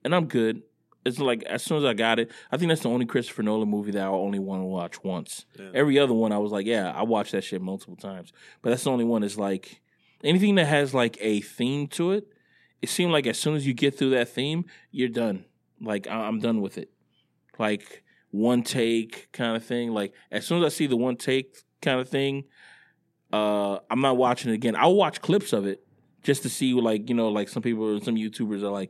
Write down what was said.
and I'm good. It's like as soon as I got it, I think that's the only Christopher Nolan movie that I only want to watch once. Yeah. Every other one, I was like, yeah, I watched that shit multiple times. But that's the only one. Is like anything that has like a theme to it. It seemed like as soon as you get through that theme, you're done like I'm done with it like one take kind of thing like as soon as I see the one take kind of thing uh I'm not watching it again I'll watch clips of it just to see like you know like some people some YouTubers are